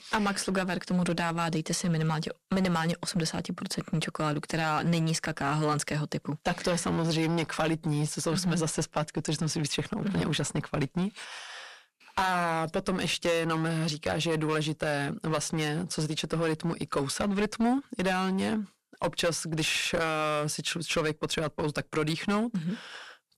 A Max Lugaver k tomu dodává, dejte si minimálně, minimálně 80% čokoládu, která není z kaká holandského typu. Tak to je samozřejmě kvalitní, co jsou mm-hmm. jsme zase zpátky, protože jsme si všechno úplně uh-huh. úžasně kvalitní. A potom ještě jenom říká, že je důležité vlastně co se týče toho rytmu i kousat v rytmu ideálně. Občas, když uh, si čl- člověk potřebuje tak prodýchnout, uh-huh.